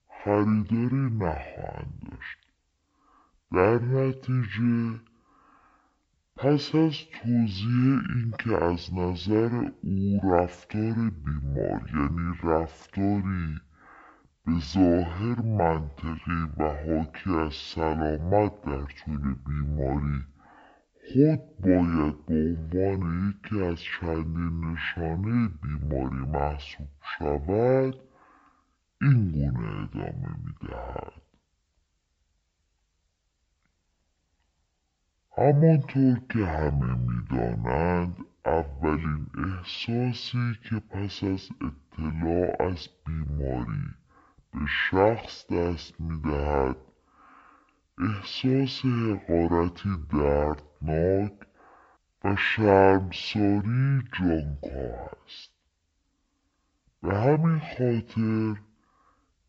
خریداری نخواهند داشت. در نتیجه پس از توضیح این که از نظر او رفتار بیمار یعنی رفتاری به ظاهر منطقی و حاکی از سلامت در طول بیماری خود باید به عنوان یکی از چندین نشانه بیماری محسوب شود این گونه ادامه می دهد. همانطور که همه می دانند، اولین احساسی که پس از اطلاع از بیماری به شخص دست می دهد، احساس حقارتی دردناک و شرمساری جانکاه است. به همین خاطر،